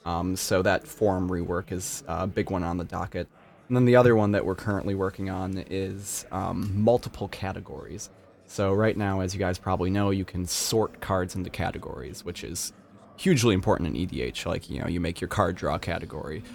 um, so that forum rework is a big one on the docket and then the other one that we're currently working on is um, multiple categories so right now, as you guys probably know, you can sort cards into categories, which is hugely important in EDH. Like, you know, you make your card draw category,